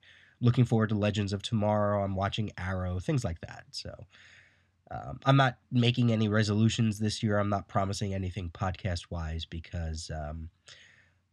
looking forward to Legends of Tomorrow. I'm watching Arrow, things like that. So um, I'm not making any resolutions this year. I'm not promising anything podcast wise because.